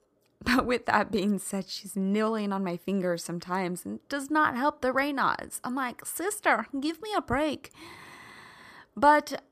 But with that being said, she's kneeling on my fingers sometimes and does not help the Raynauds. I'm like, sister, give me a break. But